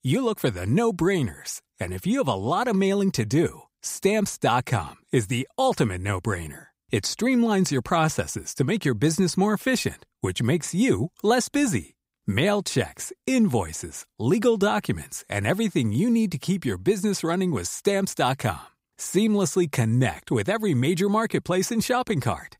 you look for the no brainers. And if you have a lot of mailing to do, Stamps.com is the ultimate no brainer. It streamlines your processes to make your business more efficient, which makes you less busy. Mail checks, invoices, legal documents, and everything you need to keep your business running with Stamps.com seamlessly connect with every major marketplace and shopping cart.